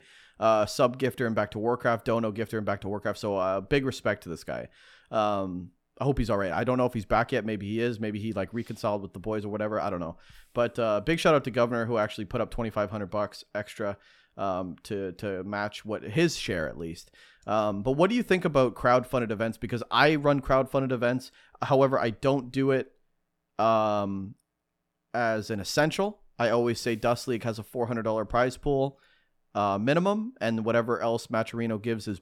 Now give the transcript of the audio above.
sub gifter and back to warcraft dono gifter and back to warcraft so a uh, big respect to this guy um I hope he's alright. I don't know if he's back yet. Maybe he is. Maybe he like reconciled with the boys or whatever. I don't know. But uh big shout out to Governor who actually put up twenty five hundred bucks extra um to to match what his share at least. um But what do you think about crowdfunded events? Because I run crowdfunded events. However, I don't do it um as an essential. I always say Dust League has a four hundred dollar prize pool. Uh, minimum and whatever else machirino gives his